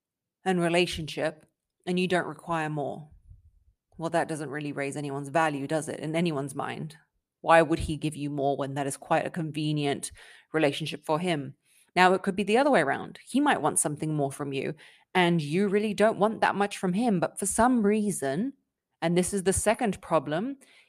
and relationship, and you don't require more. Well, that doesn't really raise anyone's value, does it, in anyone's mind? Why would he give you more when that is quite a convenient relationship for him? Now, it could be the other way around. He might want something more from you, and you really don't want that much from him. But for some reason, and this is the second problem.